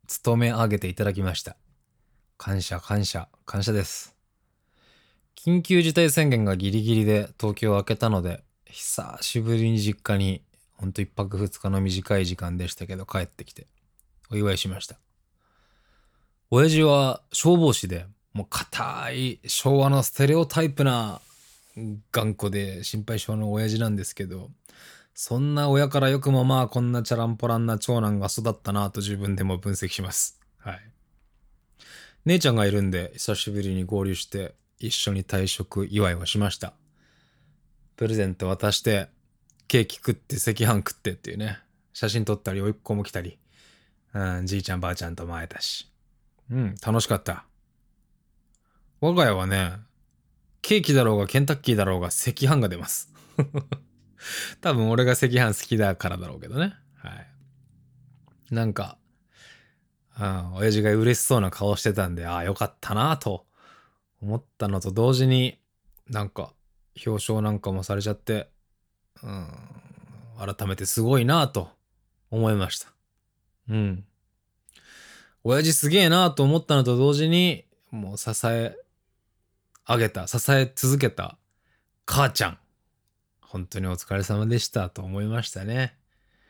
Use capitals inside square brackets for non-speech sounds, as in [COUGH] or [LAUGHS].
勤め上げていただきました。感謝感謝感謝です。緊急事態宣言がギリギリで東京を開けたので久しぶりに実家にほんと一泊二日の短い時間でしたけど帰ってきてお祝いしました。親父は消防士でもう固い昭和のステレオタイプな頑固で心配性の親父なんですけど、そんな親からよくもまあこんなチャランポランな長男が育ったなと自分でも分析します、はい。姉ちゃんがいるんで久しぶりに合流して一緒に退職祝いをしました。プレゼント渡してケーキ食って赤飯食ってっていうね、写真撮ったりおいっ子も来たりうん、じいちゃんばあちゃんとも会えたし、うん、楽しかった。我が家はね、ケケーーキキだだろろううがががンタッキーだろうが赤飯が出ます [LAUGHS] 多分俺が赤飯好きだからだろうけどねはいなんかうん親父が嬉しそうな顔してたんでああよかったなーと思ったのと同時になんか表彰なんかもされちゃってうん改めてすごいなーと思いましたうん親父すげえなーと思ったのと同時にもう支えあげたた支え続けた母ちゃん本当にお疲れ様でしたと思いましたね